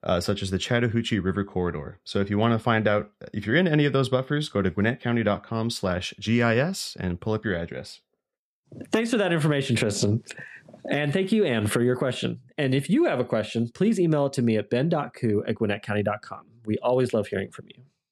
uh, such as the chattahoochee river corridor so if you want to find out if you're in any of those buffers go to gwinnettcounty.com gis and pull up your address Thanks for that information, Tristan. And thank you, Anne, for your question. And if you have a question, please email it to me at ben.koo at GwinnettCounty.com. We always love hearing from you.